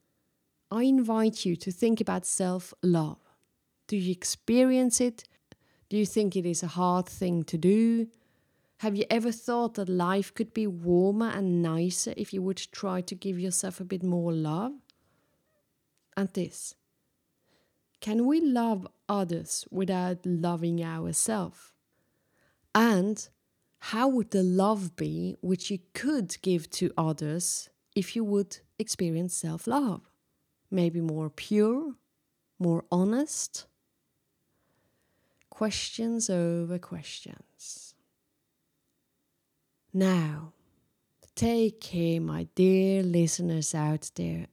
I invite you to think about self-love. Do you experience it? Do you think it is a hard thing to do? Have you ever thought that life could be warmer and nicer if you would try to give yourself a bit more love? And this Can we love others without loving ourselves? And how would the love be which you could give to others if you would experience self love? Maybe more pure, more honest? Questions over questions. Now, take care, my dear listeners out there,